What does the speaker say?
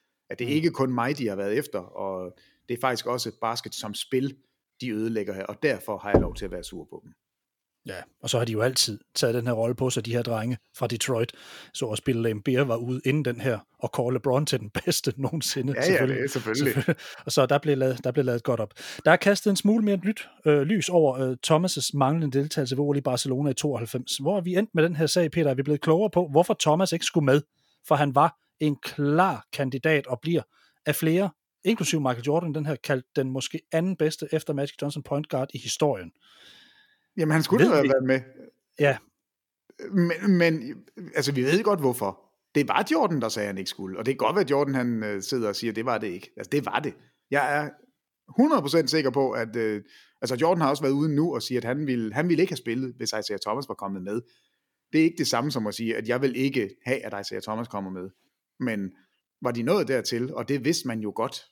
At det er ikke kun mig, de har været efter. Og det er faktisk også et basket som spil, de ødelægger her. Og derfor har jeg lov til at være sur på dem. Ja, og så har de jo altid taget den her rolle på, så de her drenge fra Detroit så også Bill Lambert var ude inden den her og call LeBron til den bedste nogensinde. Ja, selvfølgelig. ja, det er, selvfølgelig. og så der blev, der blev lavet godt op. Der er kastet en smule mere nyt øh, lys over øh, Thomas' manglende deltagelse ved i Barcelona i 92, hvor er vi endt med den her sag Peter, er vi blevet klogere på, hvorfor Thomas ikke skulle med, for han var en klar kandidat og bliver af flere, inklusive Michael Jordan, den her kaldt den måske anden bedste efter Magic Johnson point guard i historien. Jamen, han skulle have været med. Ja. Men, men, altså, vi ved godt, hvorfor. Det var Jordan, der sagde, at han ikke skulle. Og det er godt at Jordan han, uh, sidder og siger, at det var det ikke. Altså, det var det. Jeg er 100% sikker på, at uh, altså, Jordan har også været ude nu og siger, at han ville, han ville ikke have spillet, hvis Isaiah Thomas var kommet med. Det er ikke det samme som at sige, at jeg vil ikke have, at Isaiah Thomas kommer med. Men var de nået dertil? Og det vidste man jo godt.